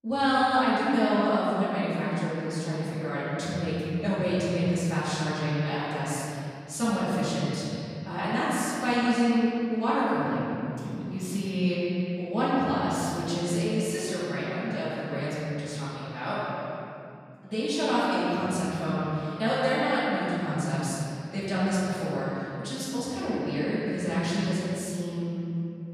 Well, I do know of one manufacturer that's trying to figure out to make a way to make this fast charging, I guess somewhat efficient. Uh, and that's by using water cooling. Mm. You see OnePlus, which is a sister brand of the brands we were just talking about. They showed off a concept phone. Now, they're not new to concepts. They've done this before, which is always kind of weird because it actually doesn't seem